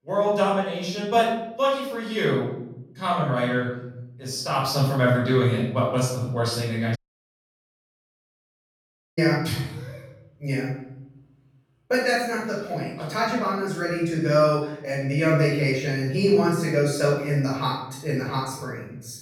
world domination. But lucky for you, Common Writer, it stops them from ever doing it. What? What's the worst thing the guy's Yeah, yeah, but that's not the point. Tachibana's ready to go and be on vacation, and he wants to go soak in the hot in the hot springs.